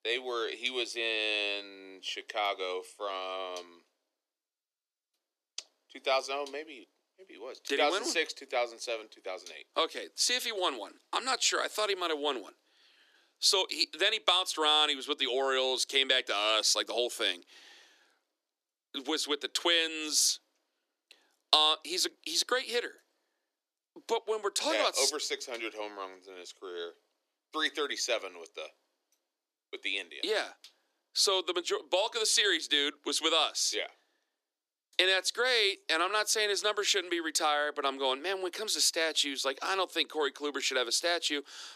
They were he was in Chicago from 2000, oh, maybe Maybe he was. 2006, Did he win 2007, 2008. Okay, see if he won one. I'm not sure. I thought he might have won one. So he, then he bounced around. He was with the Orioles, came back to us. Like the whole thing was with the Twins. Uh, he's a he's a great hitter. But when we're talking yeah, about over 600 home runs in his career, 337 with the with the Indians. Yeah. So the major, bulk of the series, dude, was with us. Yeah. And that's great. And I'm not saying his number shouldn't be retired, but I'm going, man, when it comes to statues, like I don't think Corey Kluber should have a statue.